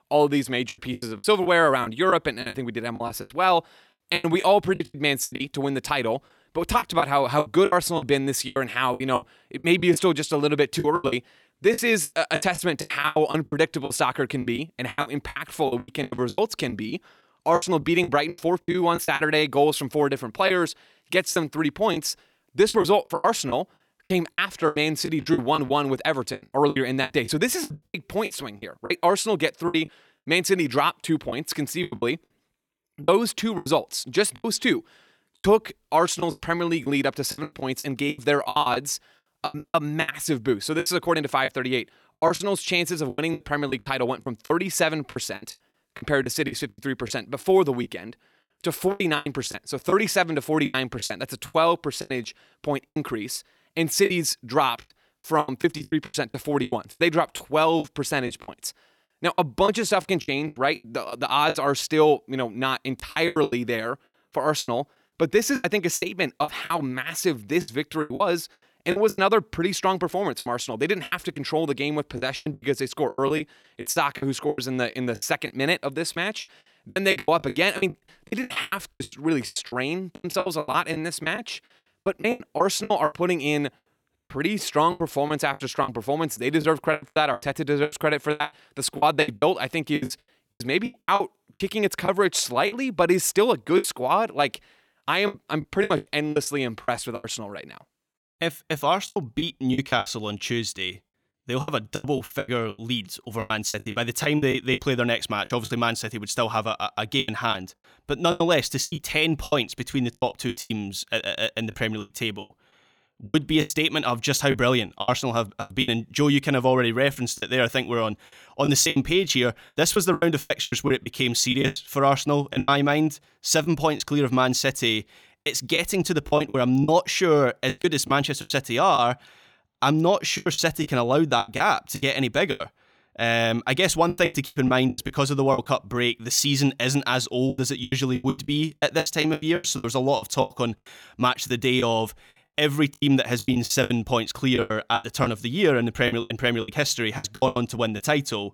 all of these major pieces of silverware around europe and, and i think we did mls as well and we all predicted man city to win the title but we talked about how how good arsenal had been this year and how you know it maybe is still just a little bit too early this is a testament to how unpredictable soccer can be and how impactful a weekend of results can be. Arsenal beating Brighton 4 2 on Saturday, goals from four different players, gets them three points. This result for Arsenal came after Man City drew 1 1 with Everton earlier in that day. So this is a big point swing here, right? Arsenal get three, Man City drop two points, conceivably. Those two results, just those two, took Arsenal's Premier League lead up to seven points and gave their odds. A, a massive boost. So this is according to five thirty eight. Arsenal's chances of winning the Premier League title went from thirty seven percent compared to cities fifty three percent before the weekend to forty nine percent. so thirty seven to forty nine percent. That's a twelve percentage point increase. and cities dropped from fifty three percent to forty one. So they dropped twelve percentage points. Now, a bunch of stuff can change, right? the The odds are still, you know, not entirely there for Arsenal. But this is, I think, a statement of how massive this victory was. And it was another pretty strong performance from Arsenal. They didn't have to control the game with possession because they score early. It's Saka who scores in the, in the second minute of this match. Then they go up again. I mean, they didn't have to really strain themselves a lot in this match. But man, Arsenal are putting in pretty strong performance after strong performance. They deserve credit for that. Arteta deserves credit for that. The squad they built, I think, is is maybe out kicking its coverage slightly, but is still a good squad. Like I am, I'm pretty much endlessly impressed with Arsenal right now. If, if Arsenal beat Newcastle on Tuesday, they'll have a double figure lead over Man City. By the time they, they play their next match, obviously Man City would still have a, a game in hand. But nonetheless, to see 10 points between the top two teams in the Premier League table would be a statement of just how brilliant Arsenal have, have been. And Joe, you kind of already referenced it there. I think we're on, on the same page here. This was the round of fixtures where it became serious for Arsenal, in my mind. Seven points clear of Man City. It's getting to the point where I'm not sure as good as Manchester City are I'm not sure City can allow that gap to get any bigger. Um, I guess one thing to keep in mind is because of the World Cup break the season isn't as old as it usually would be at this time of year so there's a lot of talk on match the day of every team that has been seven points clear at the turn of the year in the Premier in Premier League history has gone on to win the title.